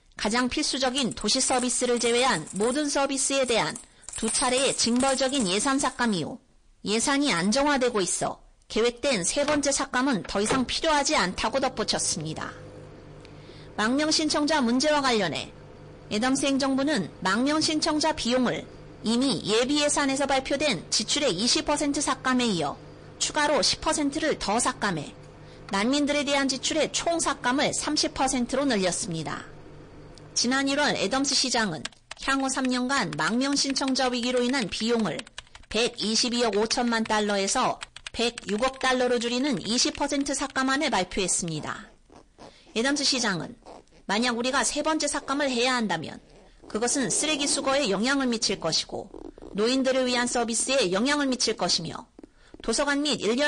가장 필수적인 도시 서비스를 제외한 모든 서비스에 대한 두 차례의 징벌적인 예산 삭감 이후 예산이 안정화되고 있어 계획된 세 번째 삭감은 더 이상 필요하지 않다고 덧붙였습니다. 망명 신청자 문제와 관련해 애덤스 행정부는 망명 신청자 비용을 이미 예비예산에서 발표된 지출의 20% 삭감에 이어 추가로 10%를 더 삭감해 난민들에 대한 지출의 총 삭감을 30%로 늘렸습니다. 지난 1월 에덤스 시장은 향후 3년간 망명 신청자 위기로 인한 비용을 122억 5천만 달러에서 106억 달러로 줄이는 20% 삭감 안에 발표했습니다. 에덤스 시장은 만약 우리가 세 번째 삭감을 해야 한다면 그것은 쓰레기 수거에 영향을 미칠 것이고 노인들을 위한 서비스에 영향을 미칠 것이며 도서관 및